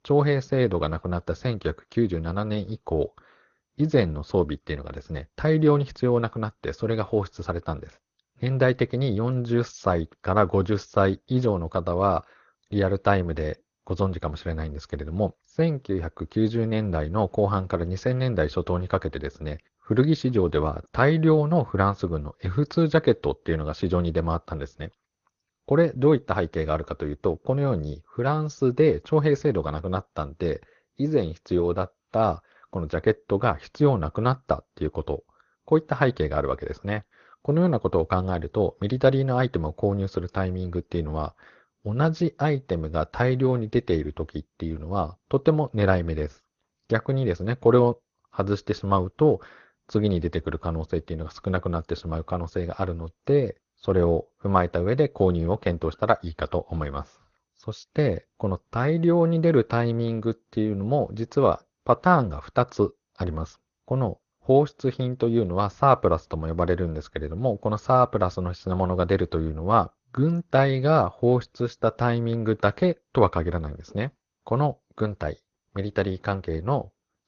徴兵制度がなくなった1997年以降、以前の装備っていうのがですね、大量に必要なくなって、それが放出されたんです。年代的に40歳から50歳以上の方は、リアルタイムでご存知かもしれないんですけれども、1990年代の後半から2000年代初頭にかけてですね、古着市場では大量のフランス軍の F2 ジャケットっていうのが市場に出回ったんですね。これどういった背景があるかというとこのようにフランスで徴兵制度がなくなったんで以前必要だったこのジャケットが必要なくなったっていうことこういった背景があるわけですねこのようなことを考えるとミリタリーのアイテムを購入するタイミングっていうのは同じアイテムが大量に出ている時っていうのはとても狙い目です逆にですねこれを外してしまうと次に出てくる可能性っていうのが少なくなってしまう可能性があるのでそれを踏まえた上で購入を検討したらいいかと思います。そして、この大量に出るタイミングっていうのも、実はパターンが2つあります。この放出品というのはサープラスとも呼ばれるんですけれども、このサープラスの質なものが出るというのは、軍隊が放出したタイミングだけとは限らないんですね。この軍隊、ミリタリー関係の